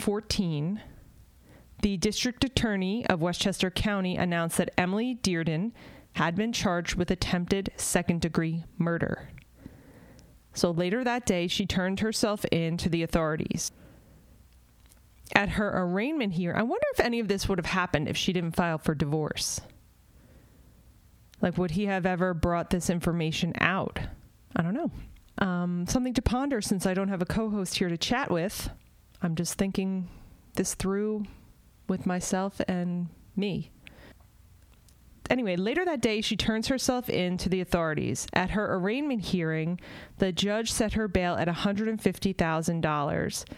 the district attorney of Westchester County announced that Emily Dearden had been charged with attempted second degree murder. So later that day, she turned herself in to the authorities. At her arraignment here, I wonder if any of this would have happened if she didn't file for divorce. Like, would he have ever brought this information out? I don't know. Um, something to ponder since I don't have a co-host here to chat with, I'm just thinking this through with myself and me. Anyway, later that day she turns herself in to the authorities. At her arraignment hearing, the judge set her bail at